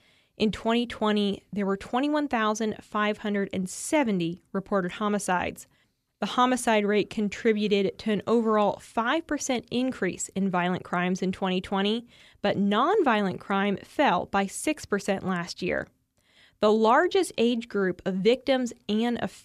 there were 21,570 reported homicides. The homicide rate contributed to an overall 5% increase in violent crimes in 2020, but nonviolent crime fell by 6% last year. The largest age group of victims and